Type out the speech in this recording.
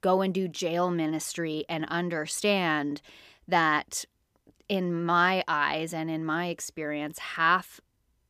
go and do jail ministry and understand that in my eyes and in my experience half